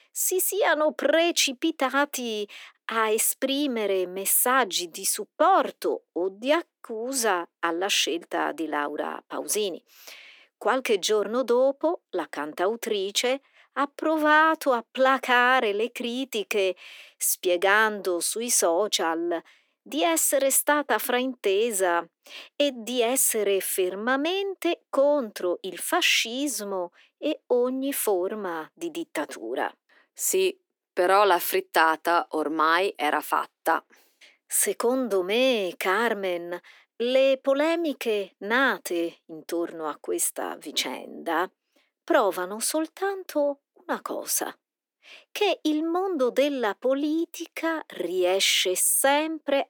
si siano precipitati a a esprimere messaggi di supporto o di accusa alla scelta di Laura Pausini. Qualche giorno dopo, la cantautrice ha provato a placare le critiche spiegando sui social di essere stata fraintesa e di essere fermamente contro il fascismo e ogni forma di dittatura. Sì, però la frittata ormai era fatta. Secondo me, Carmen, le polemiche nate intorno a questa vicenda provano soltanto una cosa, che il mondo della politica riesce sempre